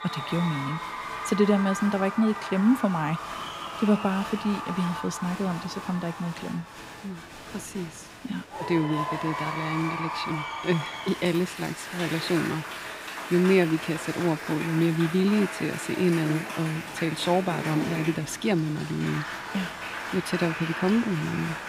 og det giver jo mening. Så det der med, at der var ikke noget i klemme for mig, det var bare fordi, at vi havde fået snakket om det, så kom der ikke noget i klemme. Nej, præcis. Ja. Og det er jo virkelig det, der er læring der lektion øh, i alle slags relationer. Jo mere vi kan sætte ord på, jo mere vi er villige til at se indad og tale sårbart om, hvad er det, der sker med mig lige nu jo tættere kan vi komme på hinanden.